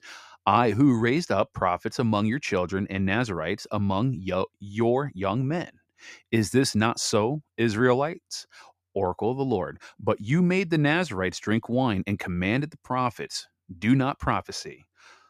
I who raised up prophets among your children and Nazarites among your young men. Is this not so, Israelites? Oracle of the Lord. But you made the Nazarites drink wine and commanded the prophets do not prophesy